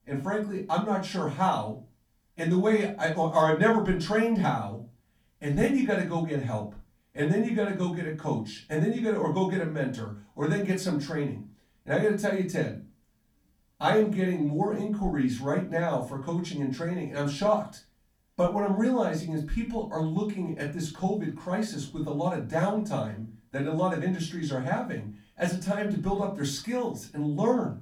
and frankly, I'm not sure how. in the way, I, or I've never been trained how. And then you got to go get help, and then you got to go get a coach, and then you got to, or go get a mentor, or then get some training. And I got to tell you, Ted, I am getting more inquiries right now for coaching and training, and I'm shocked. But what I'm realizing is people are looking at this COVID crisis with a lot of downtime. That a lot of industries are having as a time to build up their skills and learn.